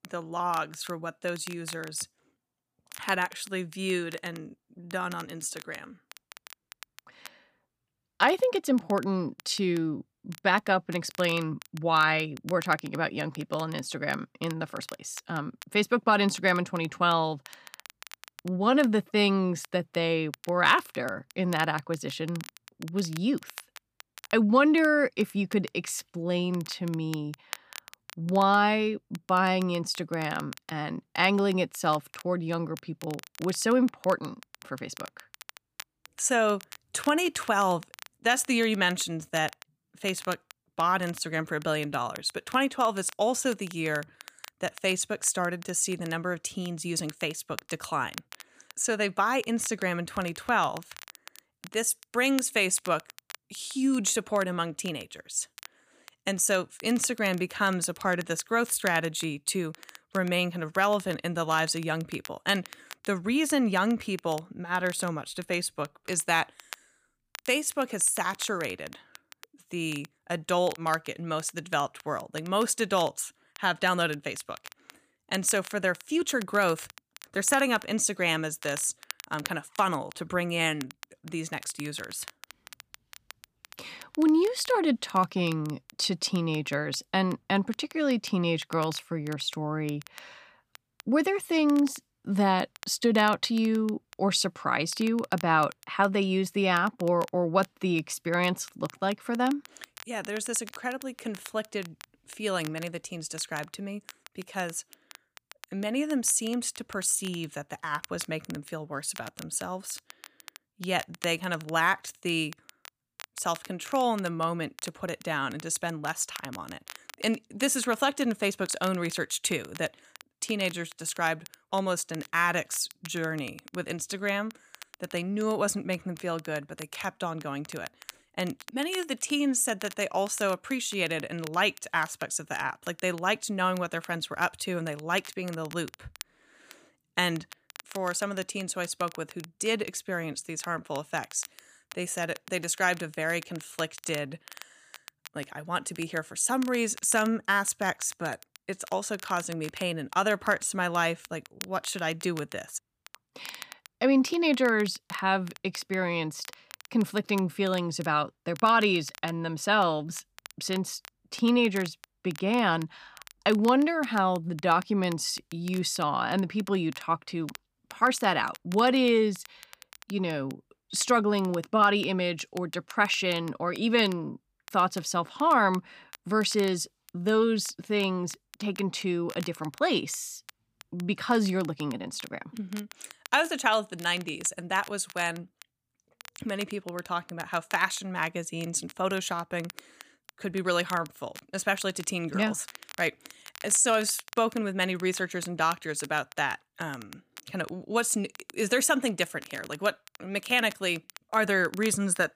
the logs for what those users had actually viewed and done on Instagram. I think it's important to back up and explain why we're talking about young people on Instagram in the first place. Um, Facebook bought Instagram in 2012. One of the things that they were after in that acquisition was youth. I wonder if you could explain to me why buying Instagram and angling itself toward younger people was so important for Facebook. So, 2012, that's the year you mentioned that Facebook bought Instagram for a billion dollars. But 2012 is also the year that Facebook started to see the number of teens using Facebook decline. So, they buy Instagram in 2012. This brings Facebook huge support among teenagers. And so, Instagram becomes a part of this growth strategy to remain kind of relevant in the lives of young people. And the reason young people matter so much to Facebook is that Facebook has saturated the adult market in most of the developed world. Like, most adults have downloaded Facebook. And so, for their future growth, they're setting up Instagram as this um, kind of funnel to bring in these next users. When you started talking to teenagers and and particularly teenage girls for your story, were there things that stood out to you or surprised you about how they use the app or or what the experience looked like for them? Yeah, there's this incredibly conflicted feeling many of the teens described to me because. Many of them seemed to perceive that the app was making them feel worse about themselves, yet they kind of lacked the self control in the moment to put it down and to spend less time on it. And this is reflected in Facebook's own research, too, that teenagers described almost an addict's journey with Instagram, that they knew it wasn't making them feel good, but they kept on going to it. And many of the teens said that they also appreciated and liked aspects of the app. Like they liked knowing what their friends were up to and they liked being in the loop. And for some of the teens who I spoke with who did experience these harmful effects, they said they described a very conflicted, like, I want to be here for some reasons, some aspects, but it's also causing me pain in other parts of my life. Like, what should I do with this? I mean, teenagers have experienced. Conflicting feelings about their bodies and themselves since teenagers began. I wonder how the documents you saw and the people you talked to parse that out. What is, you know, struggling with body image or depression or even thoughts of self harm versus those things taken to a different place because you're looking at Instagram? Mm-hmm. I was a child of the 90s, and that was when. Many people were talking about how fashion magazines and photoshopping could be really harmful, especially to teen girls, yes. right. So I've spoken with many researchers and doctors about that. Um, kind of what's is there something different here? Like what mechanically are there reasons that